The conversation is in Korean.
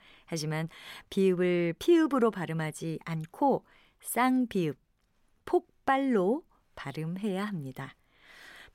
하지만 비읍을 피읍으로 발음하지 않고 쌍비읍, 폭발로 발음해야 합니다.